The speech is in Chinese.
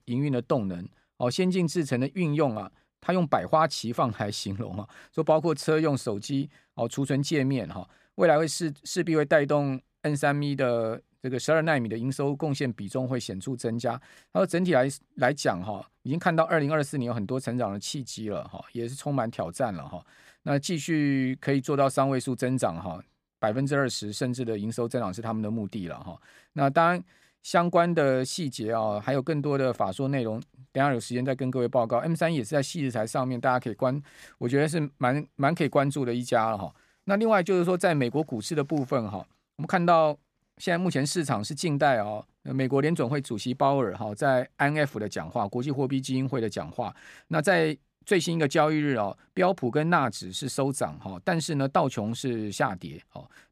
营运的动能。哦，先进制程的运用啊，它用百花齐放来形容啊，就包括车用、手机、哦、啊，储存界面哈、啊，未来会势势必会带动 N 三 E 的这个十二纳米的营收贡献比重会显著增加。然说，整体来来讲哈、啊，已经看到二零二四年有很多成长的契机了哈、啊，也是充满挑战了哈、啊。那继续可以做到三位数增长哈，百分之二十甚至的营收增长是他们的目的了哈、啊。那当然。相关的细节啊，还有更多的法说内容，等一下有时间再跟各位报告。M 三也是在细日台上面，大家可以关，我觉得是蛮蛮可以关注的一家了哈。那另外就是说，在美国股市的部分哈，我们看到现在目前市场是近代哦，美国联准会主席鲍尔哈在 N F 的讲话，国际货币基金会的讲话。那在最新一个交易日哦，标普跟纳指是收涨哈，但是呢道琼是下跌哦